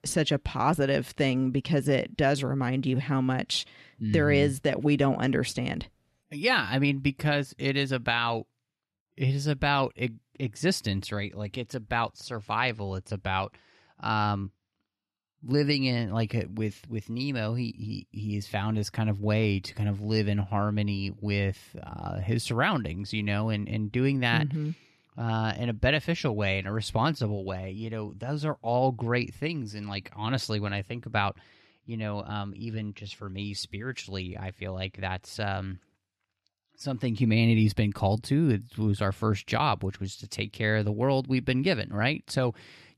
such a positive thing because it does remind you how much mm. there is that we don't understand yeah i mean because it is about it is about existence right like it's about survival it's about um living in like with with nemo he he he has found his kind of way to kind of live in harmony with uh his surroundings you know and and doing that mm-hmm. uh in a beneficial way in a responsible way you know those are all great things and like honestly when i think about you know um even just for me spiritually i feel like that's um something humanity's been called to it was our first job which was to take care of the world we've been given right so